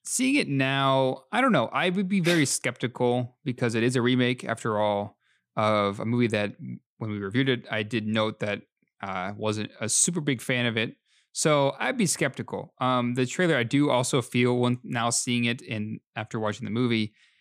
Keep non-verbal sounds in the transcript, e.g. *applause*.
seeing it now, I don't know. I would be very *laughs* skeptical because it is a remake, after all. Of a movie that when we reviewed it, I did note that uh, wasn't a super big fan of it, so I'd be skeptical. Um, the trailer I do also feel, when now seeing it and after watching the